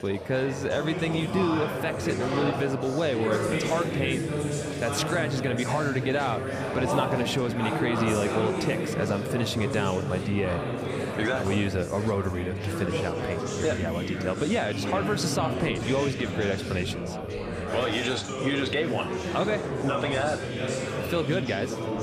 because everything you do affects it in a really visible way. Whereas if it's hard paint, that scratch is going to be harder to get out, but it's not going to show as many crazy like little ticks as I'm finishing it down with my DA. Exactly. So we we'll use a, a rotary to, to finish out paint here yeah. at DIY detail. But yeah, just hard versus soft paint. You always give great explanations. Well, you just you just gave one. Okay, so nothing to add. I feel good, guys.